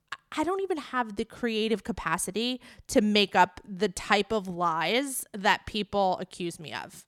I don't even have the creative capacity to make up the type of lies that people accuse me of